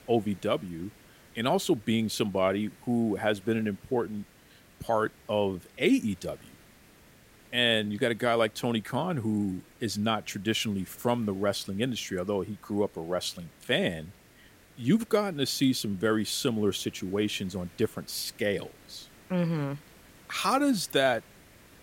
OVW, and also being somebody who has been an important part of AEW, and you've got a guy like Tony Khan who is not traditionally from the wrestling industry, although he grew up a wrestling fan, you've gotten to see some very similar situations on different scales. Mm-hmm. How does that